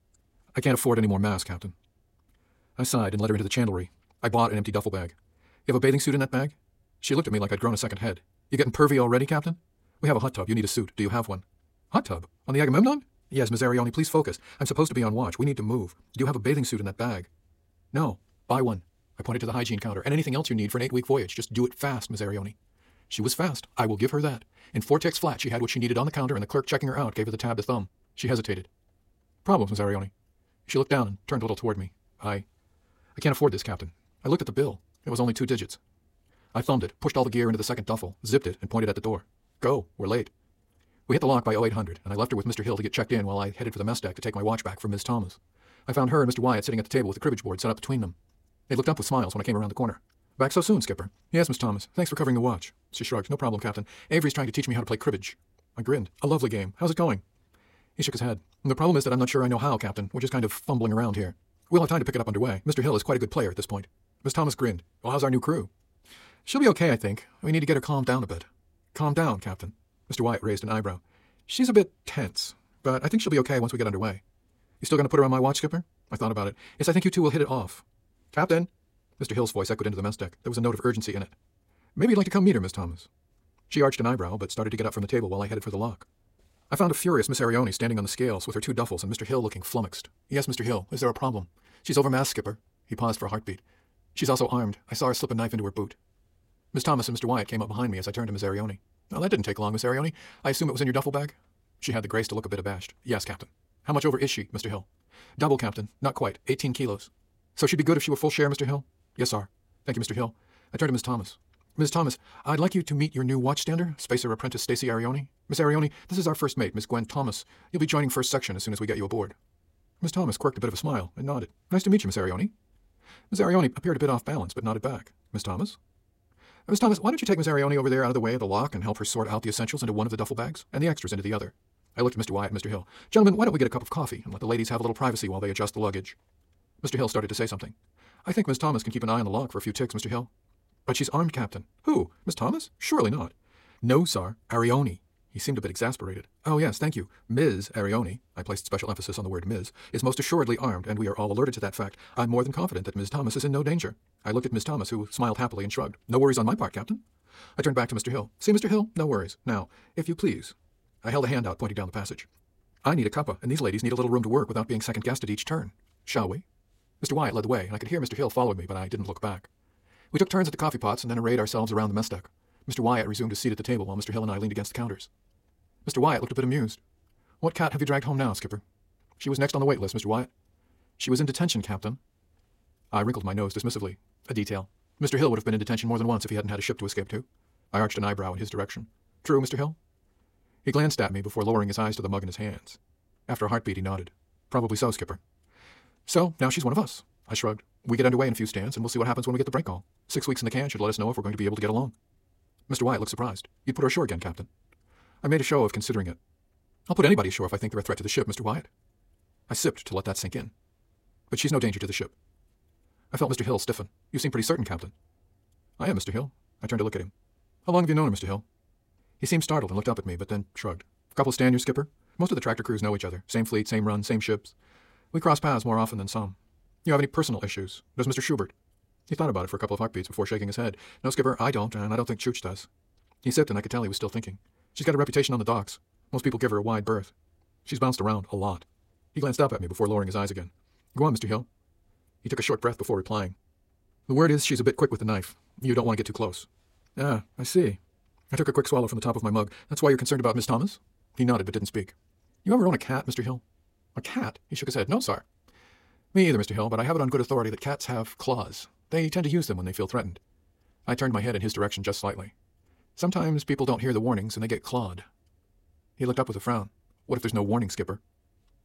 I can't afford any more masks, Captain. I sighed and led her into the chandlery. I bought an empty duffel bag. You have a bathing suit in that bag? She looked at me like I'd grown a second head. You getting pervy already, Captain? We have a hot tub. You need a suit. Do you have one? Hot tub? On the Agamemnon? Yes, Miserione, please focus. I'm supposed to be on watch. We need to move. Do you have a bathing suit in that bag? No. Buy one. I pointed to the hygiene counter. And anything else you need for an eight-week voyage. Just do it fast, Miserione. She was fast. I will give her that. In four ticks flat, she had what she needed on the counter, and the clerk checking her out gave her the tab to thumb. She hesitated. Problems, Miserione. She looked down and turned a little toward me. I i can't afford this, captain." i looked at the bill. it was only two digits. i thumbed it, pushed all the gear into the second duffel, zipped it, and pointed at the door. "go. we're late." we hit the lock by 0800, and i left her with mr. hill to get checked in while i headed for the mess deck to take my watch back from miss thomas. i found her and mr. wyatt sitting at the table with the cribbage board set up between them. they looked up with smiles when i came around the corner. "back so soon, skipper?" Yes, Miss Thomas. Thanks for covering the watch. She shrugged. No problem, Captain. Avery's trying to teach me how to play cribbage. I grinned. A lovely game. How's it going? He shook his head. The problem is that I'm not sure I know how, Captain. We're just kind of fumbling around here. We'll have time to pick it up underway. Mr. Hill is quite a good player at this point. Miss Thomas grinned. Well, how's our new crew? She'll be okay, I think. We need to get her calmed down a bit. Calm down, Captain mr. wyatt raised an eyebrow. "she's a bit tense, but i think she'll be okay once we get underway." "you still going to put her on my watch, skipper?" i thought about it. "yes, i think you two will hit it off." "captain?" mr. hill's voice echoed into the mess deck. there was a note of urgency in it. "maybe you'd like to come meet her, miss thomas." she arched an eyebrow, but started to get up from the table while i headed for the lock i found a furious miss arioni standing on the scales with her two duffels and mr hill looking flummoxed yes mr hill is there a problem she's over mass skipper he paused for a heartbeat she's also armed i saw her slip a knife into her boot. miss thomas and mr wyatt came up behind me as i turned to miss arioni well, that didn't take long miss arioni i assume it was in your duffel bag she had the grace to look a bit abashed yes captain how much over is she mr hill. Double captain, not quite, eighteen kilos. So she'd be good if she were full share, Mr. Hill. Yes, sir. Thank you, Mr. Hill. I turned to Miss Thomas. Miss Thomas, I'd like you to meet your new watchstander, Spacer Apprentice Stacy Arione. Miss Arione, this is our first mate, Miss Gwen Thomas. You'll be joining first section as soon as we get you aboard. Miss Thomas quirked a bit of a smile and nodded. Nice to meet you, Miss Arione. Miss Arione appeared a bit off balance, but nodded back. Miss Thomas? Miss Thomas, why don't you take Miss Arione over there out of the way of the lock and help her sort out the essentials into one of the duffel bags, and the extras into the other? I looked at mister Wyatt and Mr Hill. Gentlemen, why don't we get a cup of coffee and let the ladies have a little privacy while they adjust the luggage? mister Hill started to say something. I think Miss Thomas can keep an eye on the lock for a few ticks, mister Hill. But she's armed, Captain. Who? Miss Thomas? Surely not. No, sir, Arione. He seemed a bit exasperated. Oh yes, thank you. Miss Arione, I placed special emphasis on the word Miss, is most assuredly armed, and we are all alerted to that fact. I'm more than confident that Miss Thomas is in no danger. I looked at Miss Thomas, who smiled happily and shrugged. No worries on my part, Captain. I turned back to mister Hill. See, mister Hill, no worries. Now, if you please i held a hand out pointing down the passage i need a cuppa and these ladies need a little room to work without being second guessed at each turn shall we mr wyatt led the way and i could hear mr hill following me but i didn't look back. we took turns at the coffee pots and then arrayed ourselves around the mess deck mister wyatt resumed his seat at the table while mister hill and i leaned against the counters mister wyatt looked a bit amused what cat have you dragged home now skipper. She was next on the wait list, Mr. Wyatt. She was in detention, Captain. I wrinkled my nose dismissively. A detail. Mr. Hill would have been in detention more than once if he hadn't had a ship to escape to. I arched an eyebrow in his direction. True, Mr. Hill? He glanced at me before lowering his eyes to the mug in his hands. After a heartbeat, he nodded. Probably so, skipper. So now she's one of us, I shrugged. We get underway in a few stands, and we'll see what happens when we get the break-all. Six weeks in the can should let us know if we're going to be able to get along. Mr. Wyatt looked surprised. You'd put her ashore again, Captain. I made a show of considering it. I'll put anybody ashore if I think they're a threat to the ship, Mr. Wyatt. I sipped to let that sink in. But she's no danger to the ship. I felt Mr. Hill stiffen. You seem pretty certain, Captain. I am, Mr. Hill. I turned to look at him. How long have you known her, Mr. Hill? He seemed startled and looked up at me, but then shrugged. A couple of your skipper. Most of the tractor crews know each other same fleet, same run, same ships. We cross paths more often than some. You have any personal issues? Does Mr. Schubert? He thought about it for a couple of heartbeats before shaking his head. No, skipper, I don't, and I don't think Chooch does. He sipped, and I could tell he was still thinking. She's got a reputation on the docks. Most people give her a wide berth. She's bounced around a lot. He glanced up at me before lowering his eyes again. Go on, Mr. Hill. He took a short breath before replying. The word is she's a bit quick with the knife. You don't want to get too close. Ah, I see. I took a quick swallow from the top of my mug. That's why you're concerned about Miss Thomas? He nodded but didn't speak. You ever own a cat, Mr. Hill? A cat? He shook his head. No, sir. Me either, Mr. Hill, but I have it on good authority that cats have claws. They tend to use them when they feel threatened. I turned my head in his direction just slightly. Sometimes people don't hear the warnings and they get clawed. He looked up with a frown. What if there's no warning, Skipper?